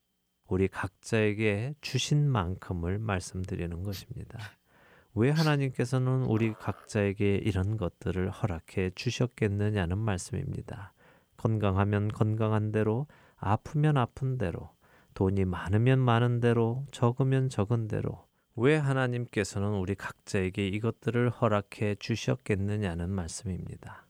우리 각자에게 주신 만큼을 말씀드리는 것입니다. 왜 하나님께서는 우리 각자에게 이런 것들을 허락해 주셨겠느냐는 말씀입니다. 건강하면 건강한대로, 아프면 아픈대로, 돈이 많으면 많은대로, 적으면 적은대로. 왜 하나님께서는 우리 각자에게 이것들을 허락해 주셨겠느냐는 말씀입니다.